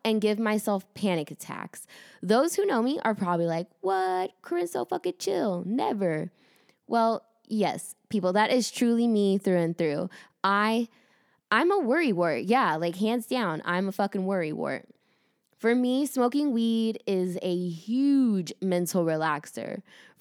and give myself panic attacks. Those who know me are probably like, "What? karen so fucking chill, never." Well, yes, people, that is truly me through and through. I, I'm a worry wart. Yeah, like hands down, I'm a fucking worry wart. For me, smoking weed is a huge mental relaxer.